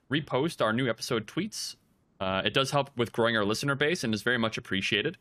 repost our new episode tweets uh, it does help with growing our listener base and is very much appreciated